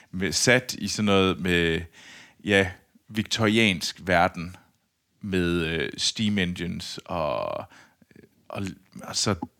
med sat i sådan noget med ja viktoriansk verden med øh, steam engines og, og, og så